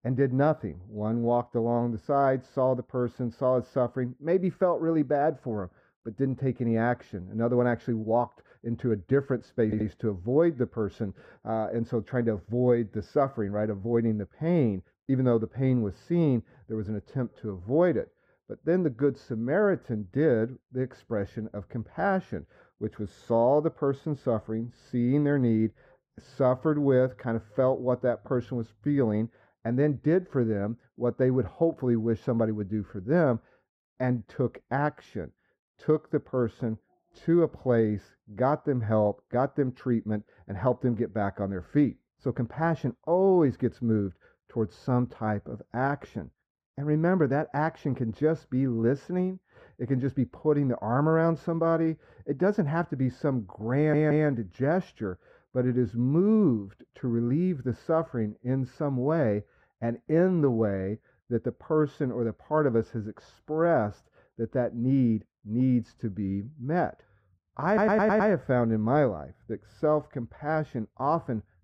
and did nothing. One walked along the side, saw the person, saw his suffering, maybe felt really bad for him, but didn't take any action. Another one actually walked into a different space to avoid the person. Uh, and so, trying to avoid the suffering, right? Avoiding the pain. Even though the pain was seen, there was an attempt to avoid it. But then the Good Samaritan did the expression of compassion, which was saw the person suffering, seeing their need. Suffered with, kind of felt what that person was feeling, and then did for them what they would hopefully wish somebody would do for them and took action. Took the person to a place, got them help, got them treatment, and helped them get back on their feet. So, compassion always gets moved towards some type of action. And remember, that action can just be listening. It can just be putting the arm around somebody. It doesn't have to be some grand gesture, but it is moved to relieve the suffering in some way and in the way that the person or the part of us has expressed that that need needs to be met. I have found in my life that self compassion, often